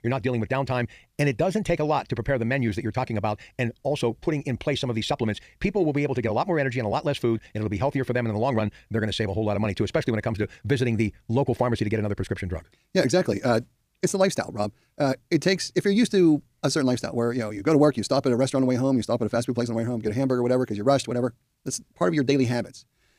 you're not dealing with downtime. And it doesn't take a lot to prepare the menus that you're talking about and also putting in place some of these supplements. People will be able to get a lot more energy and a lot less food, and it'll be healthier for them. And in the long run, they're going to save a whole lot of money too, especially when it comes to visiting the local pharmacy to get another prescription drug. Yeah, exactly. Uh, it's the lifestyle, Rob. Uh, it takes if you're used to a certain lifestyle where you know you go to work, you stop at a restaurant on the way home, you stop at a fast food place on the way home, get a hamburger or whatever because you're rushed, whatever. That's part of your daily habits.